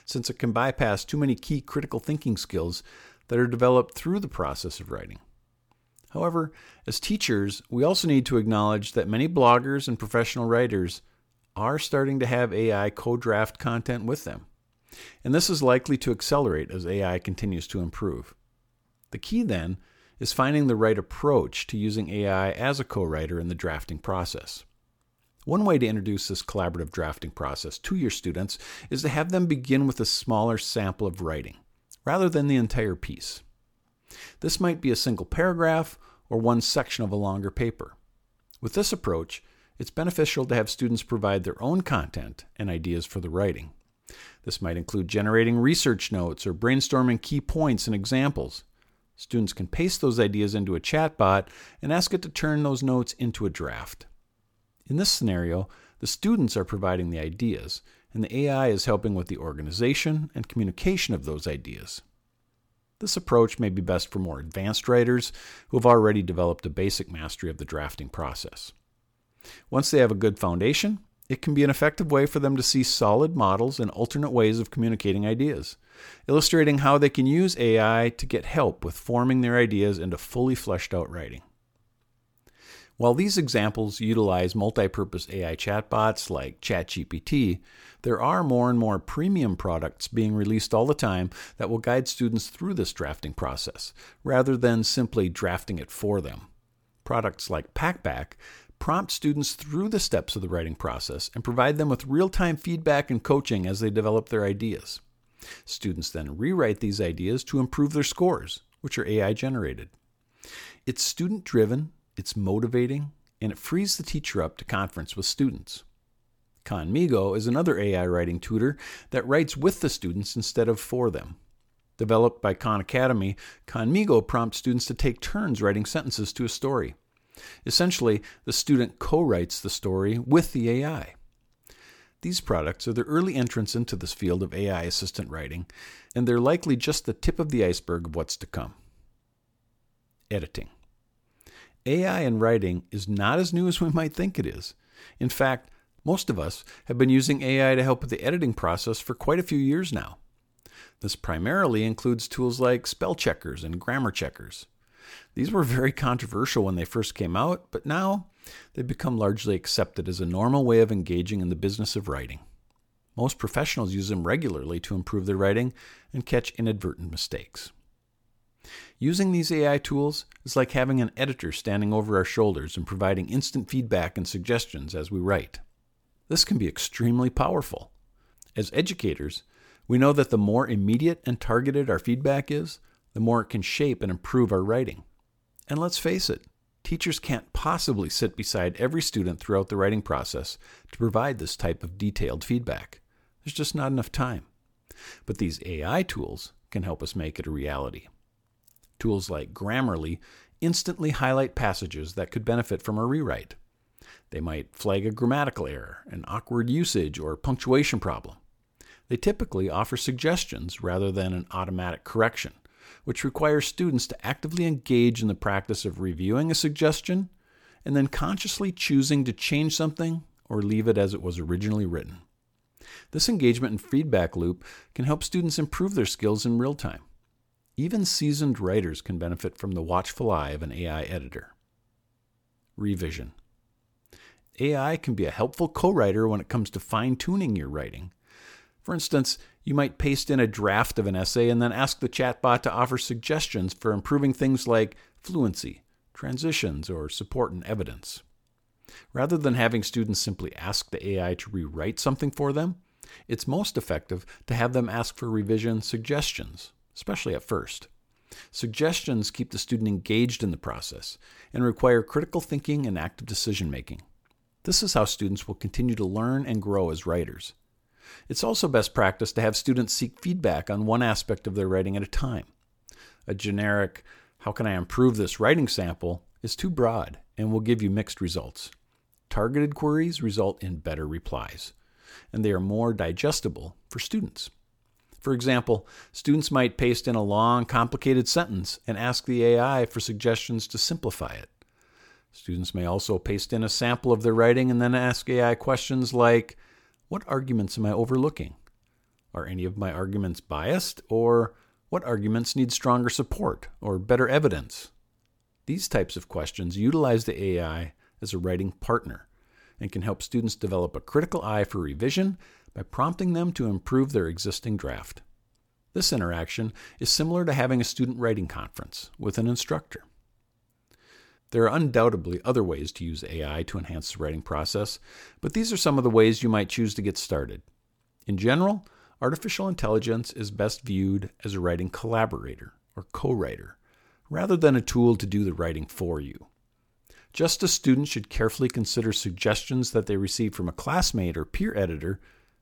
since it can bypass too many key critical thinking skills. That are developed through the process of writing. However, as teachers, we also need to acknowledge that many bloggers and professional writers are starting to have AI co draft content with them, and this is likely to accelerate as AI continues to improve. The key, then, is finding the right approach to using AI as a co writer in the drafting process. One way to introduce this collaborative drafting process to your students is to have them begin with a smaller sample of writing. Rather than the entire piece. This might be a single paragraph or one section of a longer paper. With this approach, it's beneficial to have students provide their own content and ideas for the writing. This might include generating research notes or brainstorming key points and examples. Students can paste those ideas into a chatbot and ask it to turn those notes into a draft. In this scenario, the students are providing the ideas. And the AI is helping with the organization and communication of those ideas. This approach may be best for more advanced writers who have already developed a basic mastery of the drafting process. Once they have a good foundation, it can be an effective way for them to see solid models and alternate ways of communicating ideas, illustrating how they can use AI to get help with forming their ideas into fully fleshed out writing. While these examples utilize multipurpose AI chatbots like ChatGPT, there are more and more premium products being released all the time that will guide students through this drafting process rather than simply drafting it for them. Products like Packback prompt students through the steps of the writing process and provide them with real-time feedback and coaching as they develop their ideas. Students then rewrite these ideas to improve their scores, which are AI generated. It's student-driven it's motivating, and it frees the teacher up to conference with students. Conmigo is another AI writing tutor that writes with the students instead of for them. Developed by Khan Academy, Conmigo prompts students to take turns writing sentences to a story. Essentially, the student co writes the story with the AI. These products are the early entrance into this field of AI assistant writing, and they're likely just the tip of the iceberg of what's to come. Editing. AI in writing is not as new as we might think it is. In fact, most of us have been using AI to help with the editing process for quite a few years now. This primarily includes tools like spell checkers and grammar checkers. These were very controversial when they first came out, but now they've become largely accepted as a normal way of engaging in the business of writing. Most professionals use them regularly to improve their writing and catch inadvertent mistakes. Using these AI tools is like having an editor standing over our shoulders and providing instant feedback and suggestions as we write. This can be extremely powerful. As educators, we know that the more immediate and targeted our feedback is, the more it can shape and improve our writing. And let's face it, teachers can't possibly sit beside every student throughout the writing process to provide this type of detailed feedback. There's just not enough time. But these AI tools can help us make it a reality. Tools like Grammarly instantly highlight passages that could benefit from a rewrite. They might flag a grammatical error, an awkward usage, or a punctuation problem. They typically offer suggestions rather than an automatic correction, which requires students to actively engage in the practice of reviewing a suggestion and then consciously choosing to change something or leave it as it was originally written. This engagement and feedback loop can help students improve their skills in real time. Even seasoned writers can benefit from the watchful eye of an AI editor. Revision AI can be a helpful co writer when it comes to fine tuning your writing. For instance, you might paste in a draft of an essay and then ask the chatbot to offer suggestions for improving things like fluency, transitions, or support and evidence. Rather than having students simply ask the AI to rewrite something for them, it's most effective to have them ask for revision suggestions. Especially at first. Suggestions keep the student engaged in the process and require critical thinking and active decision making. This is how students will continue to learn and grow as writers. It's also best practice to have students seek feedback on one aspect of their writing at a time. A generic, how can I improve this writing sample, is too broad and will give you mixed results. Targeted queries result in better replies, and they are more digestible for students. For example, students might paste in a long, complicated sentence and ask the AI for suggestions to simplify it. Students may also paste in a sample of their writing and then ask AI questions like What arguments am I overlooking? Are any of my arguments biased? Or what arguments need stronger support or better evidence? These types of questions utilize the AI as a writing partner and can help students develop a critical eye for revision. By prompting them to improve their existing draft. This interaction is similar to having a student writing conference with an instructor. There are undoubtedly other ways to use AI to enhance the writing process, but these are some of the ways you might choose to get started. In general, artificial intelligence is best viewed as a writing collaborator or co writer, rather than a tool to do the writing for you. Just as students should carefully consider suggestions that they receive from a classmate or peer editor.